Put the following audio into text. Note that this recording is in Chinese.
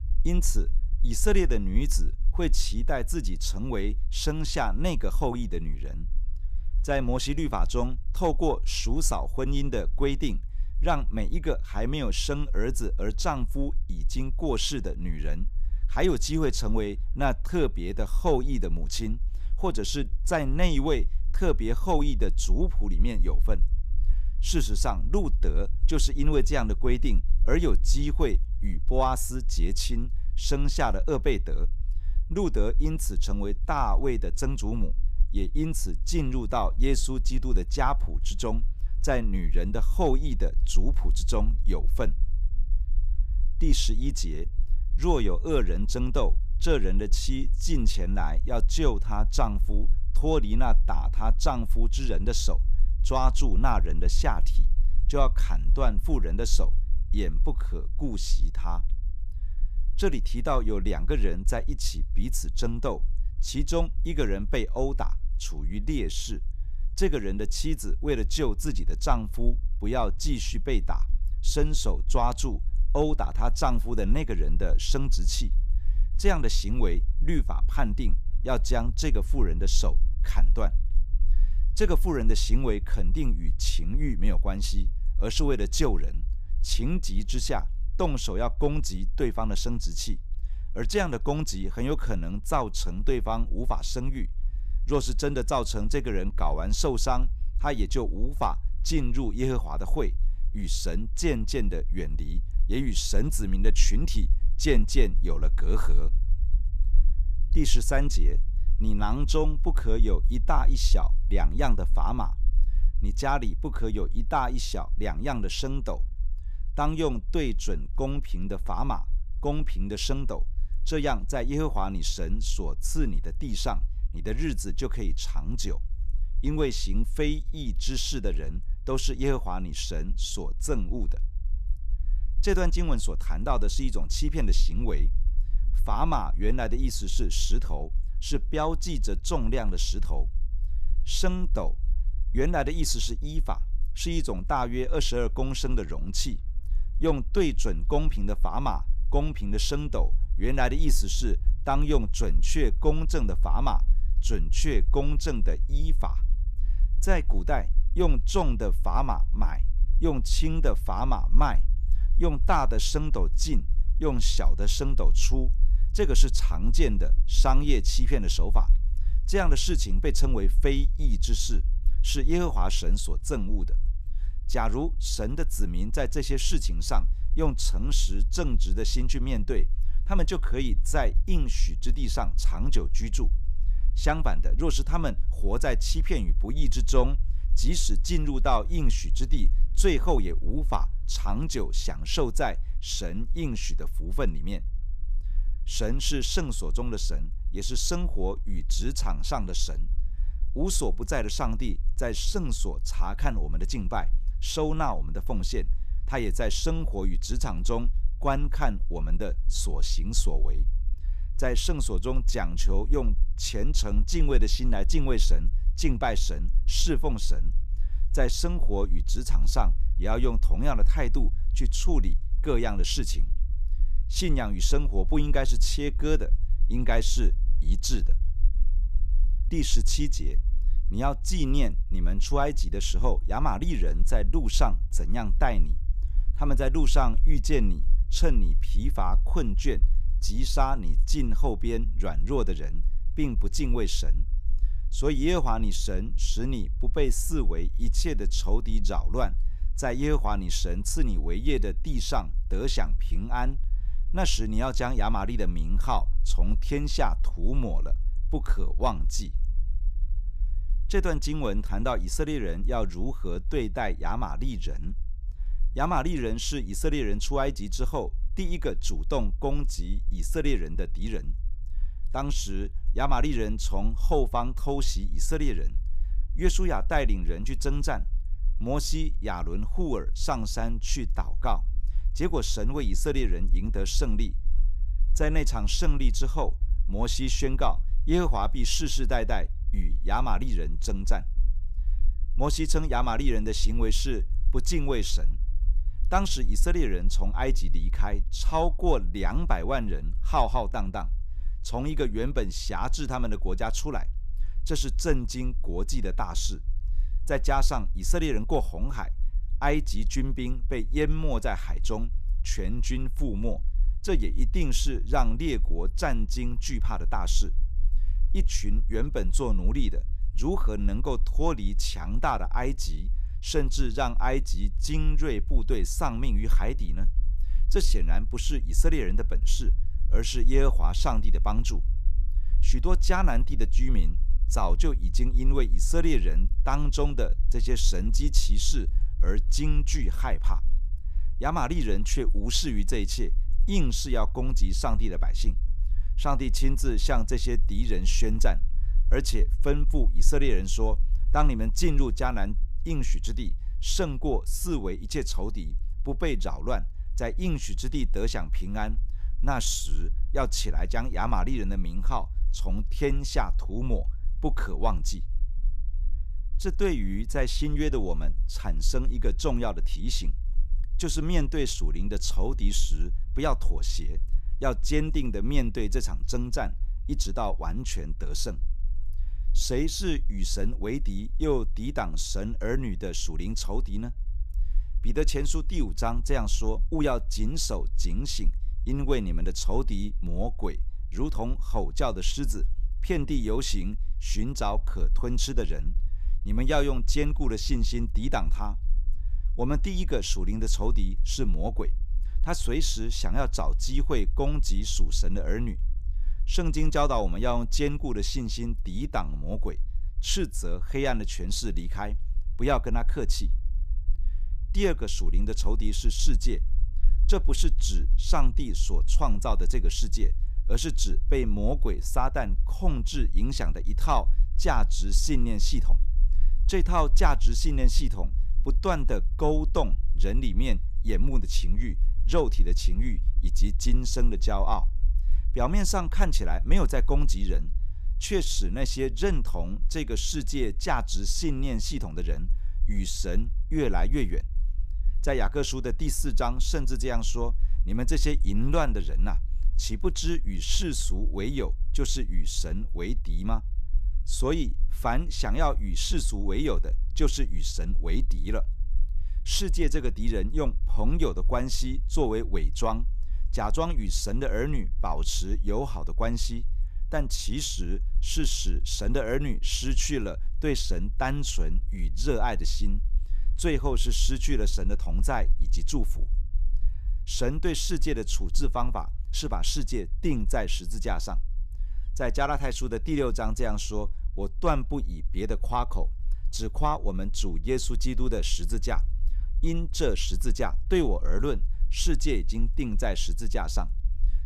因此，以色列的女子会期待自己成为生下那个后裔的女人。在摩西律法中，透过数少婚姻的规定。让每一个还没有生儿子而丈夫已经过世的女人，还有机会成为那特别的后裔的母亲，或者是在那一位特别后裔的族谱里面有份。事实上，路德就是因为这样的规定而有机会与波阿斯结亲，生下了厄贝德。路德因此成为大卫的曾祖母，也因此进入到耶稣基督的家谱之中。在女人的后裔的族谱之中有份。第十一节，若有恶人争斗，这人的妻近前来要救她丈夫脱离那打她丈夫之人的手，抓住那人的下体，就要砍断妇人的手，眼不可顾惜他。这里提到有两个人在一起彼此争斗，其中一个人被殴打，处于劣势。这个人的妻子为了救自己的丈夫，不要继续被打，伸手抓住殴打她丈夫的那个人的生殖器。这样的行为，律法判定要将这个妇人的手砍断。这个妇人的行为肯定与情欲没有关系，而是为了救人，情急之下动手要攻击对方的生殖器，而这样的攻击很有可能造成对方无法生育。若是真的造成这个人搞完受伤，他也就无法进入耶和华的会，与神渐渐的远离，也与神子民的群体渐渐有了隔阂。第十三节，你囊中不可有一大一小两样的砝码，你家里不可有一大一小两样的升斗，当用对准公平的砝码，公平的升斗，这样在耶和华你神所赐你的地上。你的日子就可以长久，因为行非义之事的人都是耶和华你神所憎恶的。这段经文所谈到的是一种欺骗的行为。砝码原来的意思是石头，是标记着重量的石头。升斗原来的意思是依法，是一种大约二十二公升的容器。用对准公平的砝码、公平的升斗，原来的意思是当用准确公正的砝码。准确、公正的依法，在古代用重的砝码,码买，用轻的砝码,码卖，用大的升斗进，用小的升斗出，这个是常见的商业欺骗的手法。这样的事情被称为非议之事，是耶和华神所憎恶的。假如神的子民在这些事情上用诚实正直的心去面对，他们就可以在应许之地上长久居住。相反的，若是他们活在欺骗与不义之中，即使进入到应许之地，最后也无法长久享受在神应许的福分里面。神是圣所中的神，也是生活与职场上的神。无所不在的上帝在圣所查看我们的敬拜，收纳我们的奉献；他也在生活与职场中观看我们的所行所为。在圣所中讲求用虔诚敬畏的心来敬畏神、敬拜神、侍奉神，在生活与职场上也要用同样的态度去处理各样的事情。信仰与生活不应该是切割的，应该是一致的。第十七节，你要纪念你们出埃及的时候，亚玛利人在路上怎样待你？他们在路上遇见你，趁你疲乏困倦。击杀你近后边软弱的人，并不敬畏神，所以耶和华你神使你不被四维一切的仇敌扰乱，在耶和华你神赐你为业的地上得享平安。那时你要将亚玛利的名号从天下涂抹了，不可忘记。这段经文谈到以色列人要如何对待亚玛利人。亚玛利人是以色列人出埃及之后。第一个主动攻击以色列人的敌人，当时亚玛利人从后方偷袭以色列人。约书亚带领人去征战，摩西、亚伦、户尔上山去祷告。结果神为以色列人赢得胜利。在那场胜利之后，摩西宣告耶和华必世世代代与亚玛利人征战。摩西称亚玛利人的行为是不敬畏神。当时以色列人从埃及离开，超过两百万人，浩浩荡荡从一个原本辖制他们的国家出来，这是震惊国际的大事。再加上以色列人过红海，埃及军兵被淹没在海中，全军覆没，这也一定是让列国战惊惧怕的大事。一群原本做奴隶的。如何能够脱离强大的埃及，甚至让埃及精锐部队丧命于海底呢？这显然不是以色列人的本事，而是耶和华上帝的帮助。许多迦南地的居民早就已经因为以色列人当中的这些神机骑士而惊惧害怕，亚玛利人却无视于这一切，硬是要攻击上帝的百姓。上帝亲自向这些敌人宣战。而且吩咐以色列人说：“当你们进入迦南应许之地，胜过四围一切仇敌，不被扰乱，在应许之地得享平安。那时要起来将亚玛利人的名号从天下涂抹，不可忘记。”这对于在新约的我们产生一个重要的提醒，就是面对属灵的仇敌时，不要妥协，要坚定地面对这场征战，一直到完全得胜。谁是与神为敌，又抵挡神儿女的属灵仇敌呢？彼得前书第五章这样说：勿要谨守警醒，因为你们的仇敌魔鬼，如同吼叫的狮子，遍地游行，寻找可吞吃的人。你们要用坚固的信心抵挡他。我们第一个属灵的仇敌是魔鬼，他随时想要找机会攻击属神的儿女。圣经教导我们要用坚固的信心抵挡魔鬼，斥责黑暗的权势离开，不要跟他客气。第二个属灵的仇敌是世界，这不是指上帝所创造的这个世界，而是指被魔鬼撒旦控制影响的一套价值信念系统。这套价值信念系统不断的勾动人里面眼目的情欲、肉体的情欲以及今生的骄傲。表面上看起来没有在攻击人，却使那些认同这个世界价值信念系统的人与神越来越远。在雅各书的第四章，甚至这样说：“你们这些淫乱的人呐、啊，岂不知与世俗为友，就是与神为敌吗？”所以，凡想要与世俗为友的，就是与神为敌了。世界这个敌人，用朋友的关系作为伪装。假装与神的儿女保持友好的关系，但其实是使神的儿女失去了对神单纯与热爱的心，最后是失去了神的同在以及祝福。神对世界的处置方法是把世界定在十字架上，在加拉太书的第六章这样说：“我断不以别的夸口，只夸我们主耶稣基督的十字架，因这十字架对我而论。”世界已经定在十字架上